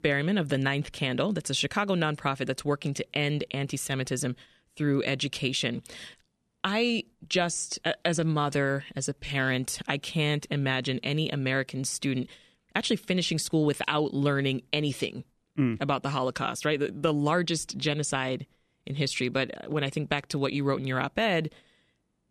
Berryman of The Ninth Candle, that's a Chicago nonprofit that's working to end anti Semitism through education. I just, as a mother, as a parent, I can't imagine any American student. Actually, finishing school without learning anything mm. about the Holocaust, right—the the largest genocide in history. But when I think back to what you wrote in your op-ed,